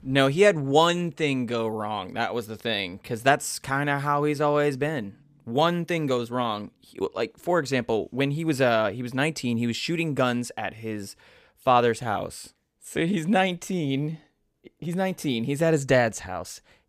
No, he had one thing go wrong. That was the thing, because that's kind of how he's always been. One thing goes wrong, he, like for example, when he was uh, he was 19. He was shooting guns at his father's house. So he's 19. He's 19. He's at his dad's house.